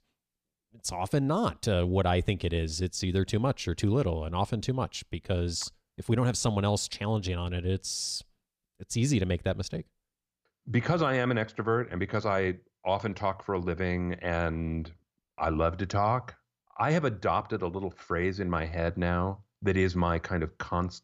it's often not uh, what i think it is it's either too much or too little and often too much because if we don't have someone else challenging on it it's it's easy to make that mistake because i am an extrovert and because i often talk for a living and i love to talk i have adopted a little phrase in my head now that is my kind of